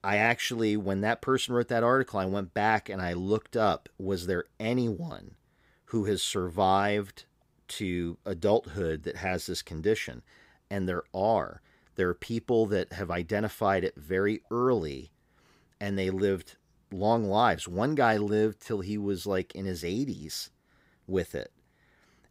I actually, when that person wrote that article, I went back and I looked up was there anyone who has survived to adulthood that has this condition? And there are. There are people that have identified it very early, and they lived long lives. One guy lived till he was like in his eighties with it,